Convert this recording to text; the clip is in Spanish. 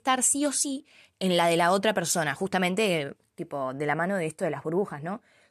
sí o sí en la de la otra persona. Justamente, tipo, de la mano de esto de las burbujas, ¿no?